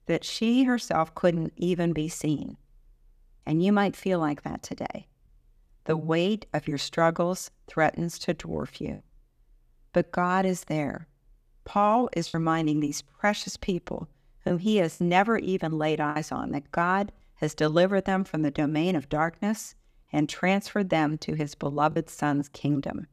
that she herself couldn't even be seen. And you might feel like that today. The weight of your struggles threatens to dwarf you. But God is there. Paul is reminding these precious people. Whom he has never even laid eyes on, that God has delivered them from the domain of darkness and transferred them to his beloved Son's kingdom.